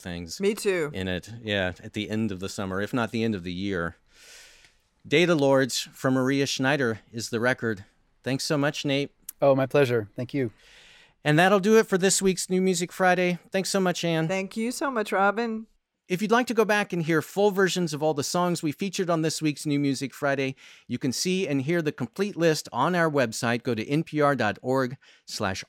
things. Me too. In it. Yeah, at the end of the summer, if not the end of the year. Data Lords from Maria Schneider is the record. Thanks so much, Nate oh my pleasure thank you and that'll do it for this week's new music friday thanks so much anne thank you so much robin if you'd like to go back and hear full versions of all the songs we featured on this week's new music friday you can see and hear the complete list on our website go to npr.org slash